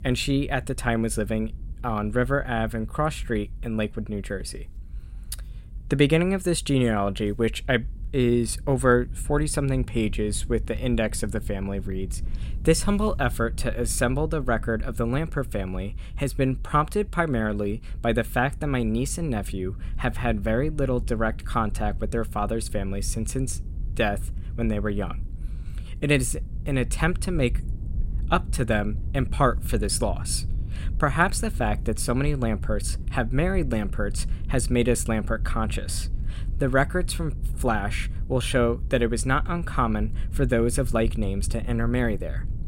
and she at the time was living on River Ave and Cross Street in Lakewood, New Jersey. The beginning of this genealogy, which I is over 40 something pages with the index of the family reads This humble effort to assemble the record of the Lampert family has been prompted primarily by the fact that my niece and nephew have had very little direct contact with their father's family since his death when they were young. It is an attempt to make up to them in part for this loss. Perhaps the fact that so many Lamperts have married Lamperts has made us Lampert conscious. The records from Flash will show that it was not uncommon for those of like names to intermarry there.